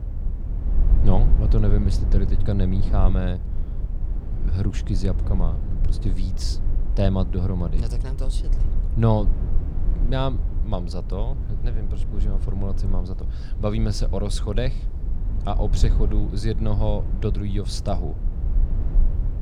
No, a to nevím, jestli tady teďka nemícháme hrušky s jabkama, nebo prostě víc témat dohromady. No, tak nám to osvětli. No, já mám za to, nevím, proč používám formulaci, mám za to. Bavíme se o rozchodech a o přechodu z jednoho do druhého vztahu